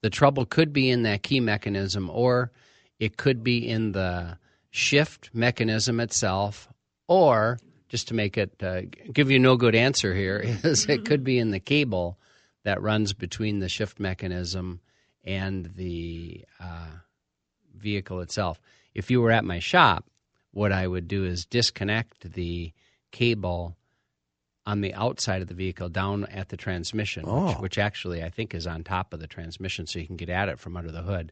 the trouble could be in that key mechanism or it could be in the shift mechanism itself or just to make it uh, give you no good answer here, is mm-hmm. it could be in the cable that runs between the shift mechanism and the uh, vehicle itself. If you were at my shop, what I would do is disconnect the cable on the outside of the vehicle down at the transmission, oh. which, which actually I think is on top of the transmission so you can get at it from under the hood.